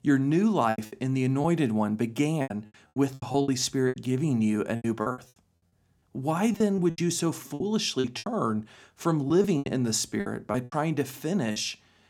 Your new life in the Anointed One began with the Holy Spirit giving you a new birth. Why then would you so foolishly turn from living in the Spirit by trying to finish